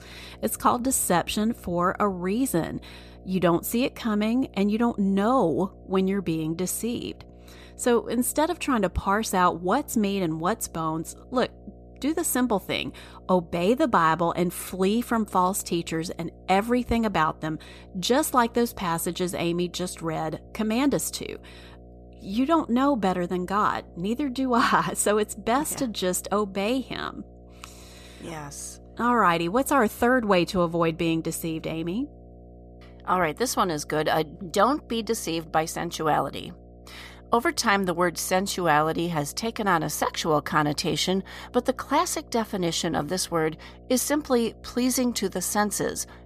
It's called deception for a reason. You don't see it coming and you don't know when you're being deceived. So instead of trying to parse out what's meat and what's bones, look, do the simple thing. Obey the Bible and flee from false teachers and everything about them. Just like those passages Amy just read command us to. You don't know better than God. Neither do I. So it's best okay. to just obey him. Yes. All righty. What's our third way to avoid being deceived, Amy? All right. This one is good. Uh, Don't be deceived by sensuality. Over time, the word sensuality has taken on a sexual connotation, but the classic definition of this word is simply pleasing to the senses,